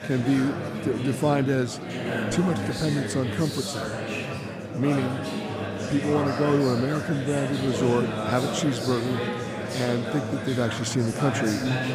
can be defined as too much dependence on comfort zone, meaning people want to go to an American branded resort, have a cheeseburger, and think that they've actually seen the country.